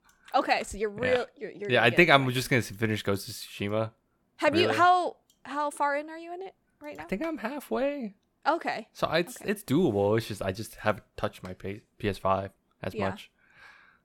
okay so you're real you yeah, you're, you're yeah i think it. i'm just gonna finish ghost of tsushima have really. you how how far in are you in it right now i think i'm halfway okay so I, okay. it's it's doable it's just i just haven't touched my pay, ps5 as yeah. much